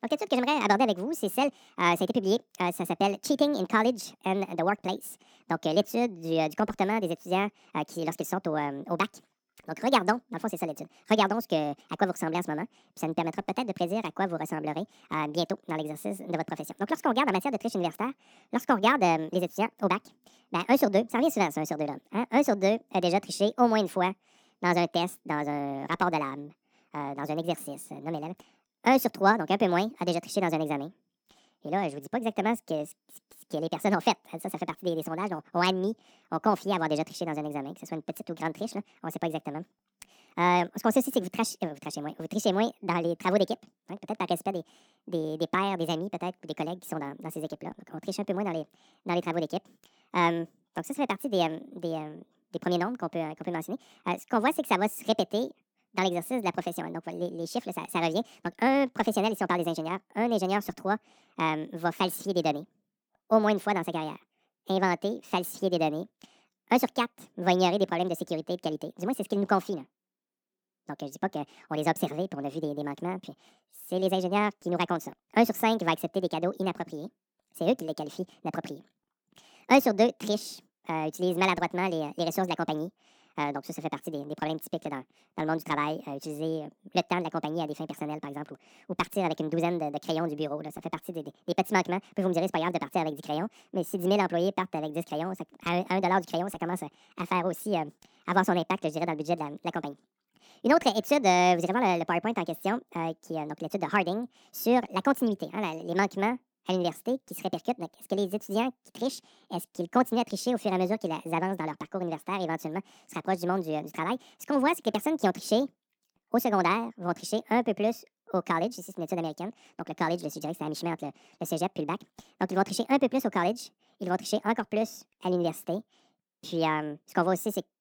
Donc, l'étude que j'aimerais aborder avec vous, c'est celle, euh, ça a été publié, euh, ça s'appelle Cheating in College and the Workplace. Donc, euh, l'étude du, euh, du comportement des étudiants euh, qui, lorsqu'ils sont au, euh, au bac. Donc, regardons, dans le fond, c'est ça l'étude, regardons ce que, à quoi vous ressemblez en ce moment, puis ça nous permettra peut-être de prédire à quoi vous ressemblerez euh, bientôt dans l'exercice de votre profession. Donc, lorsqu'on regarde en matière de triche universitaire, lorsqu'on regarde euh, les étudiants au bac, un ben, sur deux, ça revient souvent, ce un sur deux-là, un hein? sur deux a déjà triché au moins une fois dans un test, dans un rapport de l'âme. Euh, dans un exercice, euh, nommez-le. Là. Un sur trois, donc un peu moins, a déjà triché dans un examen. Et là, je ne vous dis pas exactement ce que, ce, ce que les personnes ont fait. Ça, ça fait partie des, des sondages. Dont on a admis, on confiait avoir déjà triché dans un examen, que ce soit une petite ou grande triche. Là, on ne sait pas exactement. Euh, ce qu'on sait aussi, c'est que vous, trachez, vous, trachez moins, vous trichez moins dans les travaux d'équipe, hein, peut-être par respect des... Des, des pères, des amis peut-être ou des collègues qui sont dans, dans ces équipes-là. Donc, on triche un peu moins dans les, dans les travaux d'équipe. Euh, donc, ça, ça fait partie des, des, des premiers nombres qu'on peut, qu'on peut mentionner. Euh, ce qu'on voit, c'est que ça va se répéter dans l'exercice de la profession. Donc, voilà, les, les chiffres, là, ça, ça revient. Donc, un professionnel, ici, on parle des ingénieurs, un ingénieur sur trois euh, va falsifier des données au moins une fois dans sa carrière. Inventer, falsifier des données, un sur quatre va ignorer des problèmes de sécurité et de qualité. Du moins, c'est ce qu'ils nous confient. Donc, je ne dis pas qu'on les a observés, pour on a vu des, des manquements, puis c'est les ingénieurs qui nous racontent ça. Un sur cinq va accepter des cadeaux inappropriés. C'est eux qui les qualifient d'appropriés. Un sur deux triche. Euh, utilise maladroitement les, les ressources de la compagnie. Euh, donc ça, ça fait partie des, des problèmes typiques là, dans, dans le monde du travail. Euh, utiliser le temps de la compagnie à des fins personnelles, par exemple, ou, ou partir avec une douzaine de, de crayons du bureau, là, ça fait partie des, des, des petits manquements. Puis, vous me direz, ce pas grave de partir avec 10 crayons, mais si 10 000 employés partent avec 10 crayons, ça, à 1$ un, un du crayon, ça commence à, à faire aussi... Euh, avoir son impact, là, je dirais, dans le budget de la, de la compagnie. Une autre étude, euh, vous irez voir le, le PowerPoint en question, euh, qui est euh, donc l'étude de Harding, sur la continuité, hein, la, les manquements à l'université qui se répercutent. Donc, est-ce que les étudiants qui trichent, est-ce qu'ils continuent à tricher au fur et à mesure qu'ils avancent dans leur parcours universitaire et éventuellement se rapprochent du monde du, du travail? Ce qu'on voit, c'est que les personnes qui ont triché. Au secondaire, vont tricher un peu plus au college. Ici, c'est une étude américaine. Donc, le college, je dirais que c'est à mi-chemin entre le, le cégep et le bac. Donc, ils vont tricher un peu plus au college. Ils vont tricher encore plus à l'université. Puis, euh, ce qu'on voit aussi, c'est que